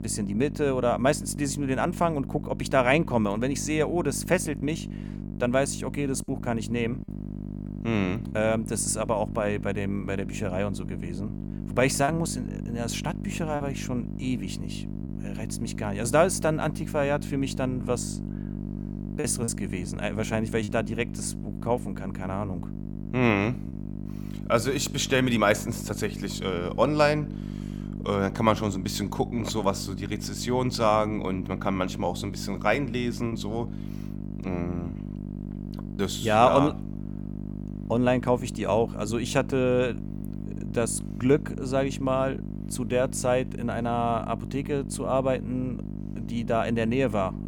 bisschen die Mitte oder meistens lese ich nur den Anfang und gucke, ob ich da reinkomme. Und wenn ich sehe, oh, das fesselt mich, dann weiß ich, okay, das Buch kann ich nehmen. Mhm. Ähm, das ist aber auch bei, bei, dem, bei der Bücherei und so gewesen. Wobei ich sagen muss, in, in der Stadtbücherei war ich schon ewig nicht. Er reizt mich gar nicht. Also da ist dann Antiquariat für mich dann was. Besseres gewesen wahrscheinlich, weil ich da direkt das Buch kaufen kann, keine Ahnung. Hm. Also ich bestelle mir die meistens tatsächlich äh, online, da äh, kann man schon so ein bisschen gucken, so was so die Rezession sagen und man kann manchmal auch so ein bisschen reinlesen. so mm. das, Ja, ja. On- online kaufe ich die auch. Also ich hatte das Glück, sage ich mal, zu der Zeit in einer Apotheke zu arbeiten. Die da in der Nähe war.